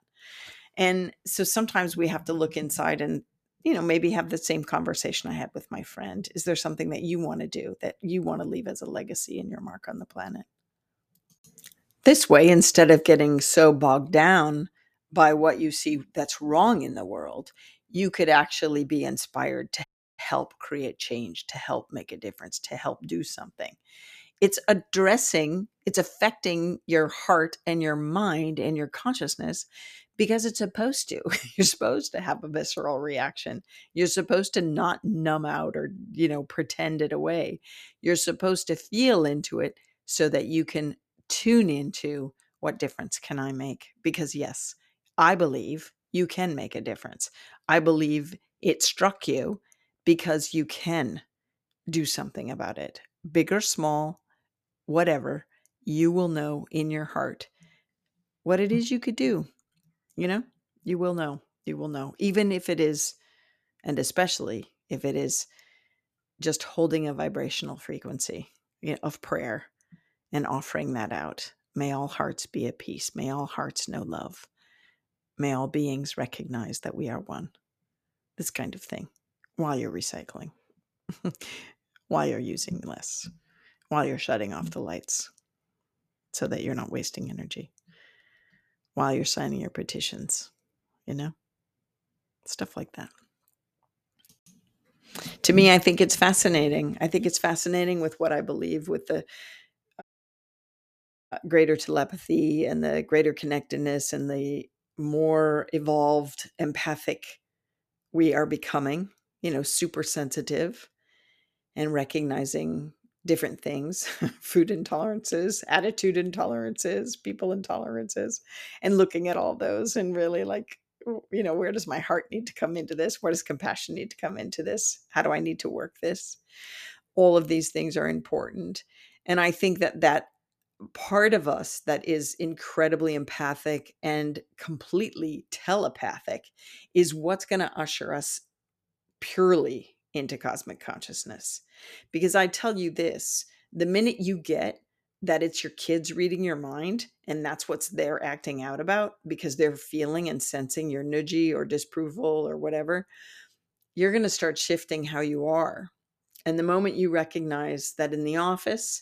and so sometimes we have to look inside and you know maybe have the same conversation i had with my friend is there something that you want to do that you want to leave as a legacy in your mark on the planet this way instead of getting so bogged down by what you see that's wrong in the world you could actually be inspired to help create change to help make a difference to help do something it's addressing it's affecting your heart and your mind and your consciousness because it's supposed to. You're supposed to have a visceral reaction. You're supposed to not numb out or, you know, pretend it away. You're supposed to feel into it so that you can tune into what difference can I make? Because, yes, I believe you can make a difference. I believe it struck you because you can do something about it. Big or small, whatever, you will know in your heart what it is you could do. You know, you will know, you will know, even if it is, and especially if it is just holding a vibrational frequency of prayer and offering that out. May all hearts be at peace. May all hearts know love. May all beings recognize that we are one. This kind of thing, while you're recycling, while you're using less, while you're shutting off the lights so that you're not wasting energy. While you're signing your petitions, you know, stuff like that. To me, I think it's fascinating. I think it's fascinating with what I believe with the uh, greater telepathy and the greater connectedness and the more evolved empathic we are becoming, you know, super sensitive and recognizing. Different things, food intolerances, attitude intolerances, people intolerances, and looking at all those and really like, you know, where does my heart need to come into this? Where does compassion need to come into this? How do I need to work this? All of these things are important. And I think that that part of us that is incredibly empathic and completely telepathic is what's going to usher us purely into cosmic consciousness because i tell you this the minute you get that it's your kids reading your mind and that's what they're acting out about because they're feeling and sensing your nudgy or disapproval or whatever you're going to start shifting how you are and the moment you recognize that in the office